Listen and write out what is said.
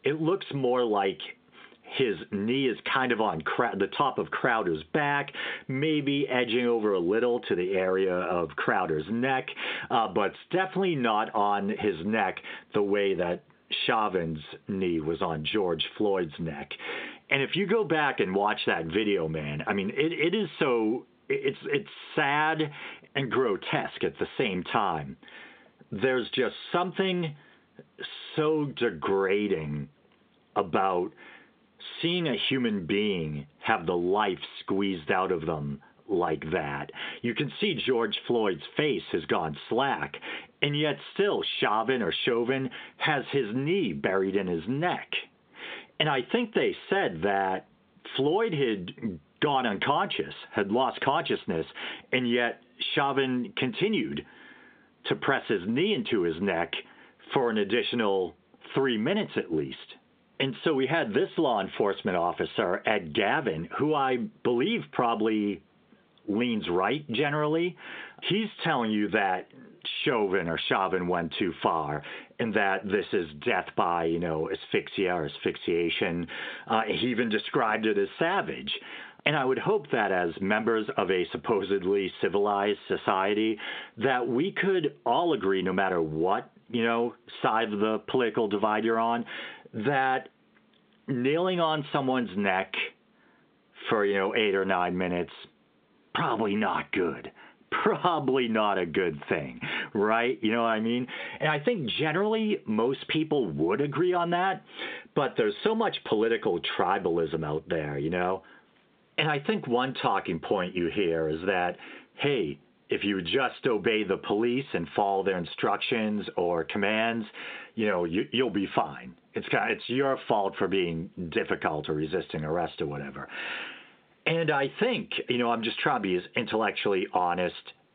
It looks more like his knee is kind of on cra- the top of Crowder's back, maybe edging over a little to the area of Crowder's neck, uh, but it's definitely not on his neck the way that chauvin's knee was on george floyd's neck and if you go back and watch that video man i mean it, it is so it's it's sad and grotesque at the same time there's just something so degrading about seeing a human being have the life squeezed out of them like that you can see george floyd's face has gone slack and yet, still, Chauvin or Chauvin has his knee buried in his neck. And I think they said that Floyd had gone unconscious, had lost consciousness, and yet Chauvin continued to press his knee into his neck for an additional three minutes at least. And so we had this law enforcement officer at Gavin, who I believe probably leans right generally. He's telling you that. Chauvin or Chauvin went too far, and that this is death by, you know, asphyxia or asphyxiation. Uh, he even described it as savage. And I would hope that, as members of a supposedly civilized society, that we could all agree, no matter what, you know, side of the political divide you're on, that nailing on someone's neck for, you know, eight or nine minutes, probably not good. Probably not a good thing, right? You know what I mean. And I think generally most people would agree on that. But there's so much political tribalism out there, you know. And I think one talking point you hear is that, hey, if you just obey the police and follow their instructions or commands, you know, you will be fine. It's kind of, it's your fault for being difficult or resisting arrest or whatever. And I think, you know, I'm just trying to be as intellectually honest